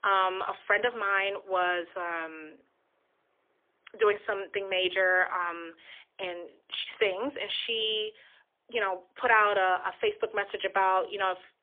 um, a friend of mine was um, doing something major um and she sings and she you know put out a, a facebook message about you know if